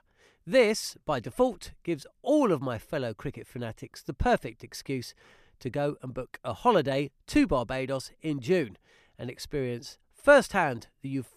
This, by default, gives all of my fellow cricket fanatics the perfect excuse to go and book a holiday to Barbados in June. And experience firsthand the